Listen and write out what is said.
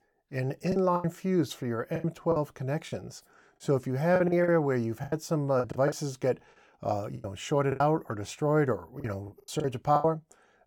an inline fuse for your M12 connections. So if you have any area where you've had some uh, devices get, uh, you know, shorted out or destroyed or, you know, surge of power,